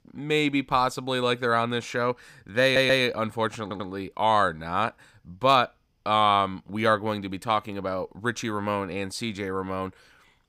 maybe possibly like they're on this show. They unfortunately are not. But um we are going to be talking about Richie Ramone and CJ Ramone.